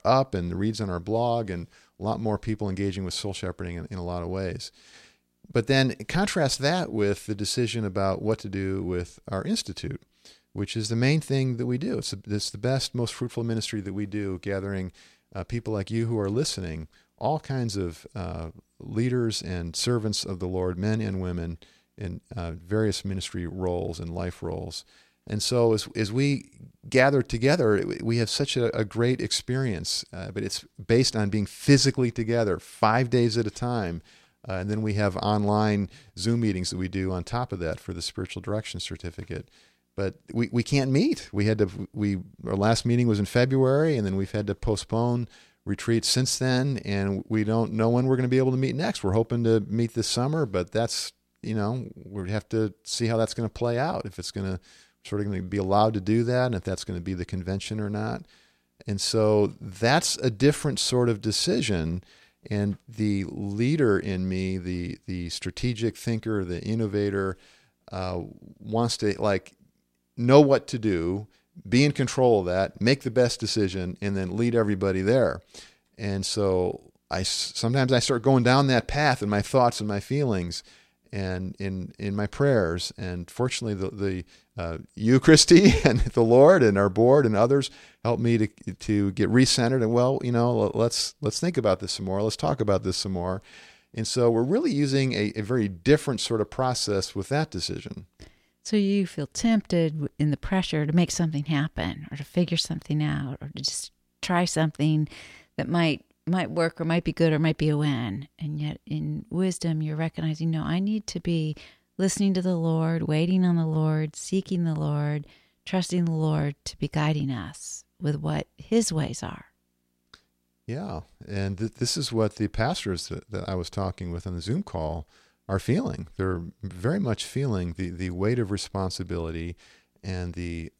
up and the reads on our blog and a lot more people engaging with soul shepherding in, in a lot of ways. But then contrast that with the decision about what to do with our institute, which is the main thing that we do. It's, a, it's the best, most fruitful ministry that we do gathering uh, people like you who are listening, all kinds of uh, leaders and servants of the Lord, men and women, in uh, various ministry roles and life roles. And so, as, as we gather together, we have such a, a great experience. Uh, but it's based on being physically together five days at a time, uh, and then we have online Zoom meetings that we do on top of that for the spiritual direction certificate. But we, we can't meet. We had to. We our last meeting was in February, and then we've had to postpone retreats since then. And we don't know when we're going to be able to meet next. We're hoping to meet this summer, but that's you know we have to see how that's going to play out if it's going to. Sort of going to be allowed to do that, and if that's going to be the convention or not, and so that's a different sort of decision. And the leader in me, the the strategic thinker, the innovator, uh, wants to like know what to do, be in control of that, make the best decision, and then lead everybody there. And so I sometimes I start going down that path in my thoughts and my feelings, and in in my prayers. And fortunately the, the uh, you christy and the lord and our board and others help me to, to get recentered and well you know l- let's let's think about this some more let's talk about this some more and so we're really using a, a very different sort of process with that decision. so you feel tempted in the pressure to make something happen or to figure something out or to just try something that might might work or might be good or might be a win and yet in wisdom you're recognizing no i need to be. Listening to the Lord, waiting on the Lord, seeking the Lord, trusting the Lord to be guiding us with what His ways are. Yeah, and th- this is what the pastors that, that I was talking with on the Zoom call are feeling. They're very much feeling the the weight of responsibility and the